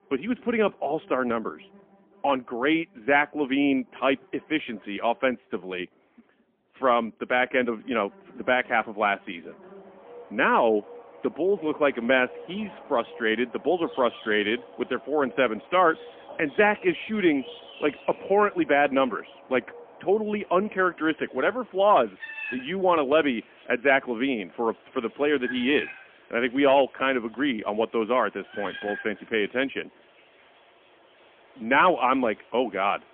but he was putting up all star numbers on great Zach Levine type efficiency offensively from the back end of, you know, the back half of last season. Now the Bulls look like a mess. He's frustrated. The Bulls are frustrated with their four and seven start, and Zach is shooting. Like abhorrently bad numbers, like totally uncharacteristic. Whatever flaws that you want to levy at Zach Levine for, for the player that he is. And I think we all kind of agree on what those are at this point, Bulls fans who pay attention. Now I'm like, oh God,